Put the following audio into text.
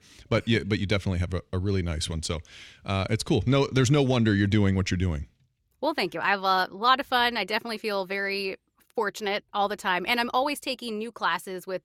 But yeah, but you definitely have a, a really nice one. So uh, it's cool. No, there's no wonder you're doing what you're doing. Well, thank you. I have a lot of fun. I definitely feel very. Fortunate all the time, and I'm always taking new classes with